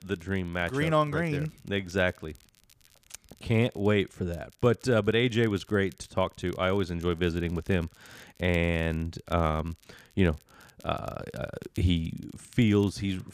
the dream match. Green on right Green, there. exactly can't wait for that but uh, but AJ was great to talk to I always enjoy visiting with him and um, you know uh, uh, he feels he's